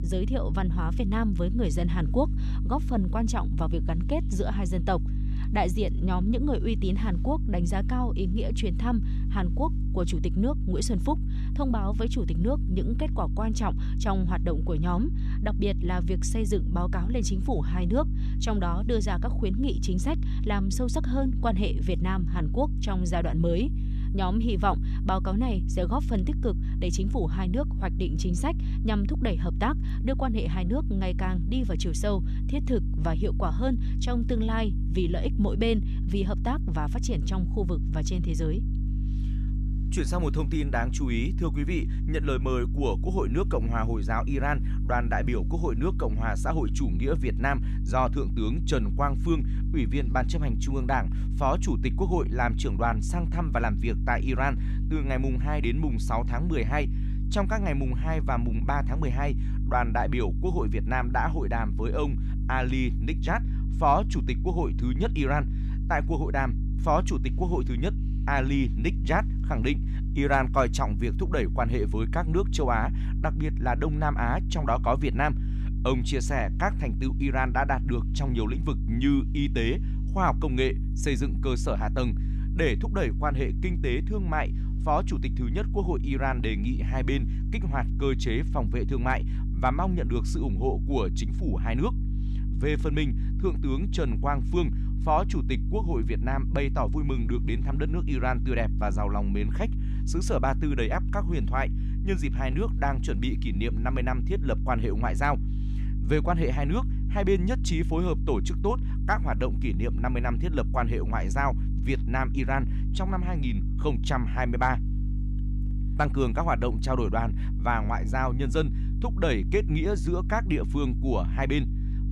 giới thiệu văn hóa Việt Nam với người dân Hàn Quốc, góp phần quan trọng vào việc gắn kết giữa hai dân tộc. Đại diện nhóm những người uy tín Hàn Quốc đánh giá cao ý nghĩa chuyến thăm Hàn Quốc của Chủ tịch nước Nguyễn Xuân Phúc thông báo với Chủ tịch nước những kết quả quan trọng trong hoạt động của nhóm, đặc biệt là việc xây dựng báo cáo lên chính phủ hai nước, trong đó đưa ra các khuyến nghị chính sách làm sâu sắc hơn quan hệ Việt Nam Hàn Quốc trong giai đoạn mới. Nhóm hy vọng báo cáo này sẽ góp phần tích cực để chính phủ hai nước hoạch định chính sách nhằm thúc đẩy hợp tác đưa quan hệ hai nước ngày càng đi vào chiều sâu, thiết thực và hiệu quả hơn trong tương lai vì lợi ích mỗi bên, vì hợp tác và phát triển trong khu vực và trên thế giới. Chuyển sang một thông tin đáng chú ý, thưa quý vị, nhận lời mời của Quốc hội nước Cộng hòa Hồi giáo Iran, đoàn đại biểu Quốc hội nước Cộng hòa xã hội chủ nghĩa Việt Nam do thượng tướng Trần Quang Phương, ủy viên Ban Chấp hành Trung ương Đảng, Phó Chủ tịch Quốc hội làm trưởng đoàn sang thăm và làm việc tại Iran từ ngày mùng 2 đến mùng 6 tháng 12. Trong các ngày mùng 2 và mùng 3 tháng 12, đoàn đại biểu Quốc hội Việt Nam đã hội đàm với ông Ali Nikjat, Phó Chủ tịch Quốc hội thứ nhất Iran tại cuộc hội đàm, Phó Chủ tịch Quốc hội thứ nhất Ali Nikjad khẳng định Iran coi trọng việc thúc đẩy quan hệ với các nước châu á đặc biệt là đông nam á trong đó có việt nam ông chia sẻ các thành tựu iran đã đạt được trong nhiều lĩnh vực như y tế khoa học công nghệ xây dựng cơ sở hạ tầng để thúc đẩy quan hệ kinh tế thương mại phó chủ tịch thứ nhất quốc hội iran đề nghị hai bên kích hoạt cơ chế phòng vệ thương mại và mong nhận được sự ủng hộ của chính phủ hai nước về phần mình, Thượng tướng Trần Quang Phương, Phó Chủ tịch Quốc hội Việt Nam bày tỏ vui mừng được đến thăm đất nước Iran tươi đẹp và giàu lòng mến khách, xứ sở Ba Tư đầy áp các huyền thoại, nhân dịp hai nước đang chuẩn bị kỷ niệm 50 năm thiết lập quan hệ ngoại giao. Về quan hệ hai nước, hai bên nhất trí phối hợp tổ chức tốt các hoạt động kỷ niệm 50 năm thiết lập quan hệ ngoại giao Việt Nam-Iran trong năm 2023 tăng cường các hoạt động trao đổi đoàn và ngoại giao nhân dân, thúc đẩy kết nghĩa giữa các địa phương của hai bên